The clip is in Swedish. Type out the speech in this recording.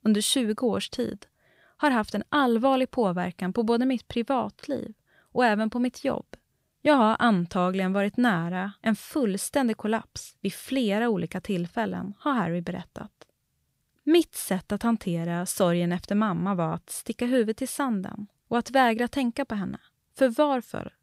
under 20 års tid har haft en allvarlig påverkan på både mitt privatliv och även på mitt jobb. Jag har antagligen varit nära en fullständig kollaps vid flera olika tillfällen, har Harry berättat. Mitt sätt att hantera sorgen efter mamma var att sticka huvudet i sanden och att vägra tänka på henne. För varför